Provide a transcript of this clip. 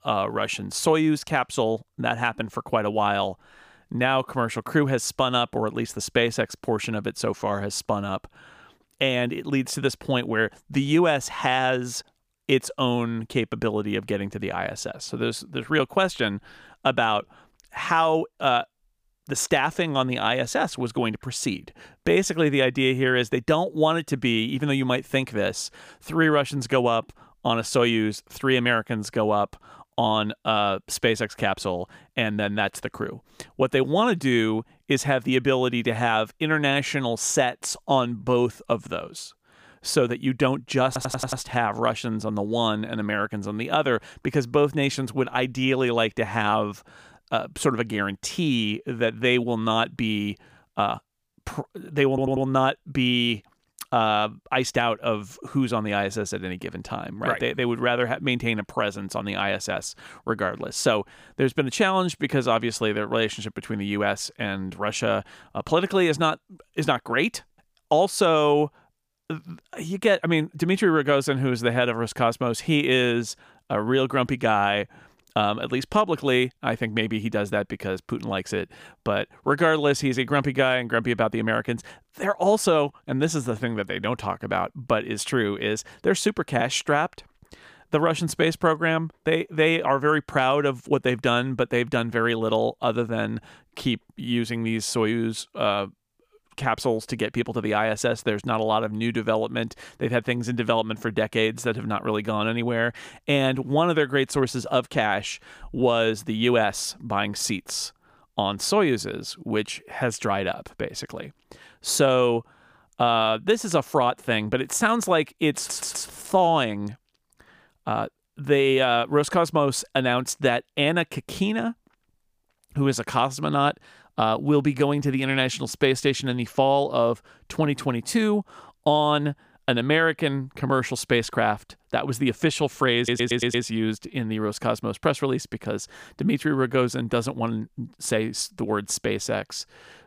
a Russian Soyuz capsule. That happened for quite a while. Now, commercial crew has spun up, or at least the SpaceX portion of it so far has spun up, and it leads to this point where the US has its own capability of getting to the ISS. So there's this real question about how. Uh, the staffing on the ISS was going to proceed. Basically, the idea here is they don't want it to be, even though you might think this, three Russians go up on a Soyuz, three Americans go up on a SpaceX capsule, and then that's the crew. What they want to do is have the ability to have international sets on both of those so that you don't just have Russians on the one and Americans on the other, because both nations would ideally like to have. Uh, sort of a guarantee that they will not be, uh, pr- they will not be uh, iced out of who's on the ISS at any given time. Right? right. They they would rather ha- maintain a presence on the ISS regardless. So there's been a challenge because obviously the relationship between the U.S. and Russia uh, politically is not is not great. Also, you get, I mean, Dmitry Rogozin, who is the head of Roscosmos, he is a real grumpy guy. Um, at least publicly, I think maybe he does that because Putin likes it. But regardless, he's a grumpy guy and grumpy about the Americans. They're also, and this is the thing that they don't talk about, but is true: is they're super cash strapped. The Russian space program, they they are very proud of what they've done, but they've done very little other than keep using these Soyuz. Uh, capsules to get people to the ISS. There's not a lot of new development. They've had things in development for decades that have not really gone anywhere. And one of their great sources of cash was the US buying seats on Soyuzes, which has dried up basically. So uh this is a fraught thing, but it sounds like it's thawing. Uh they uh Roscosmos announced that Anna Kakina, who is a cosmonaut, uh will be going to the International Space Station in the fall of twenty twenty two on an American commercial spacecraft. That was the official phrase used in the Roscosmos press release because Dmitry Rogozin doesn't want to say the word SpaceX.